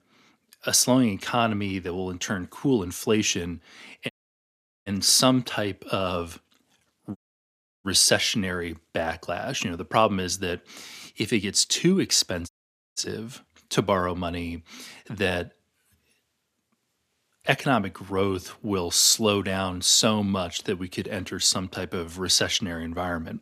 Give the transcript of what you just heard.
a slowing economy that will in turn cool inflation and some type of recessionary backlash. You know, the problem is that if it gets too expensive to borrow money, that Economic growth will slow down so much that we could enter some type of recessionary environment,